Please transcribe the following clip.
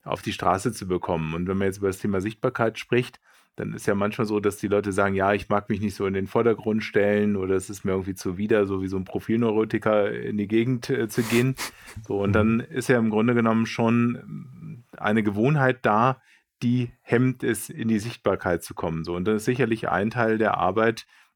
auf die Straße zu bekommen. Und wenn man jetzt über das Thema Sichtbarkeit spricht, dann ist ja manchmal so, dass die Leute sagen, ja, ich mag mich nicht so in den Vordergrund stellen oder es ist mir irgendwie zuwider, so wie so ein Profilneurotiker in die Gegend äh, zu gehen. So, und dann ist ja im Grunde genommen schon eine Gewohnheit da, die hemmt es, in die Sichtbarkeit zu kommen. So. Und das ist sicherlich ein Teil der Arbeit.